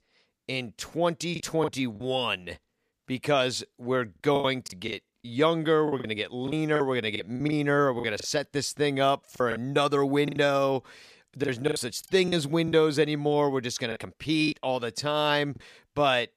In 2021, because we're going to get younger, we're going to get leaner, we're going to get meaner, we're going to set this thing up for another window. There's no such thing as windows anymore. We're just going to compete all the time. But,